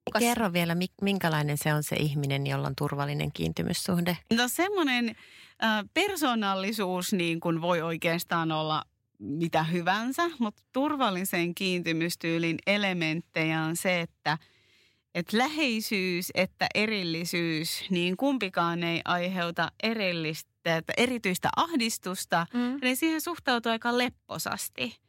Kerro vielä, minkälainen se on se ihminen, jolla on turvallinen kiintymyssuhde? No semmoinen äh, persoonallisuus niin kun voi oikeastaan olla mitä hyvänsä, mutta turvallisen kiintymystyylin elementtejä on se, että että läheisyys että erillisyys, niin kumpikaan ei aiheuta erityistä ahdistusta, mm. niin siihen suhtautuu aika lepposasti.